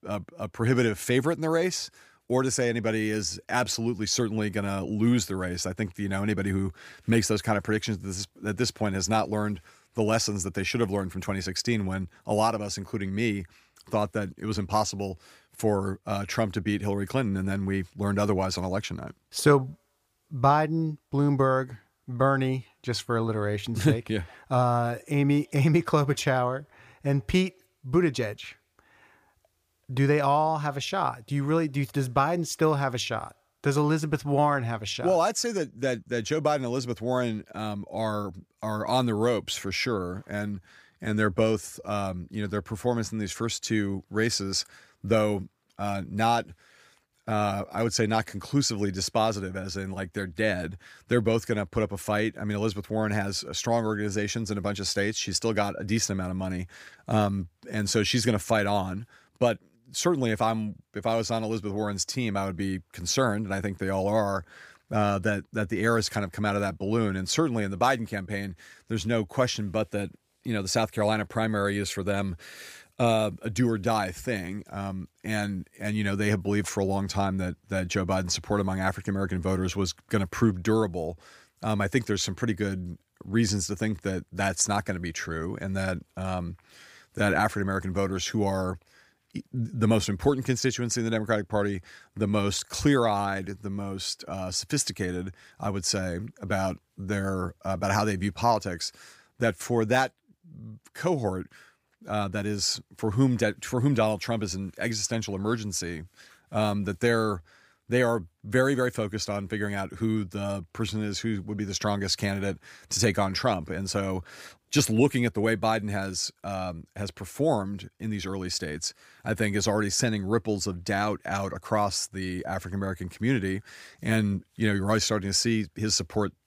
a, a prohibitive favorite in the race, or to say anybody is absolutely certainly going to lose the race. I think you know anybody who makes those kind of predictions at this point has not learned the lessons that they should have learned from 2016, when a lot of us, including me, Thought that it was impossible for uh, Trump to beat Hillary Clinton, and then we learned otherwise on election night. So, Biden, Bloomberg, Bernie—just for alliteration's sake—Amy, yeah. uh, Amy Klobuchar, and Pete Buttigieg. Do they all have a shot? Do you really? Do you, does Biden still have a shot? Does Elizabeth Warren have a shot? Well, I'd say that that that Joe Biden, and Elizabeth Warren, um, are are on the ropes for sure, and. And they're both, um, you know, their performance in these first two races, though, uh, not, uh, I would say, not conclusively dispositive, as in like they're dead. They're both going to put up a fight. I mean, Elizabeth Warren has strong organizations in a bunch of states. She's still got a decent amount of money, um, and so she's going to fight on. But certainly, if I'm if I was on Elizabeth Warren's team, I would be concerned, and I think they all are, uh, that that the air has kind of come out of that balloon. And certainly in the Biden campaign, there's no question but that. You know the South Carolina primary is for them uh, a do or die thing, um, and and you know they have believed for a long time that that Joe Biden's support among African American voters was going to prove durable. Um, I think there's some pretty good reasons to think that that's not going to be true, and that um, that African American voters who are the most important constituency in the Democratic Party, the most clear-eyed, the most uh, sophisticated, I would say about their uh, about how they view politics, that for that cohort, uh, that is for whom de- for whom Donald Trump is an existential emergency, um, that they're they are very, very focused on figuring out who the person is who would be the strongest candidate to take on Trump, and so just looking at the way Biden has um, has performed in these early states, I think is already sending ripples of doubt out across the African American community, and you know you're already starting to see his support